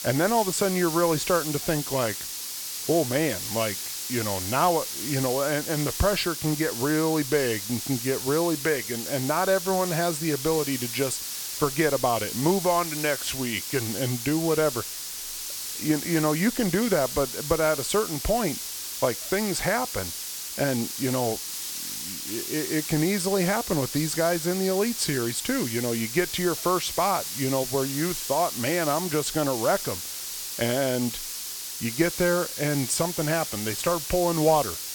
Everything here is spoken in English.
And then all of a sudden, you're really starting to think like, "Oh man!" Like you know, now you know, and, and the pressure can get really big and can get really big. And and not everyone has the ability to just forget about it, move on to next week, and and do whatever. You you know, you can do that, but but at a certain point, like things happen, and you know it can easily happen with these guys in the elite series too you know you get to your first spot you know where you thought man i'm just going to wreck them and you get there and something happened they start pulling water